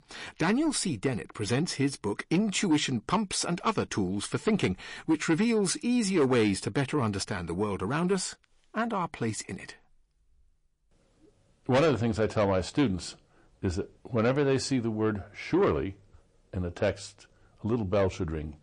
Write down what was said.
Daniel C. Dennett presents his book, Intuition Pumps and Other Tools for Thinking, which reveals easier ways to better understand the world around us and our place in it. One of the things I tell my students is that whenever they see the word surely, in a text, a little bell should ring